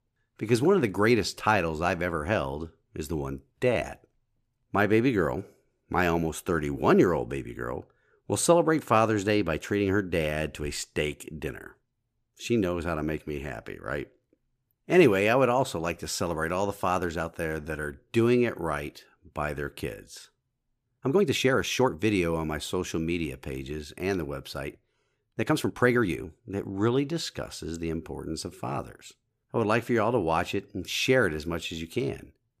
because one of the greatest titles I've ever held is the one, Dad. My baby girl, my almost 31 year old baby girl, will celebrate Father's Day by treating her dad to a steak dinner. She knows how to make me happy, right? Anyway, I would also like to celebrate all the fathers out there that are doing it right by their kids. I'm going to share a short video on my social media pages and the website that comes from PragerU that really discusses the importance of fathers. I would like for you all to watch it and share it as much as you can.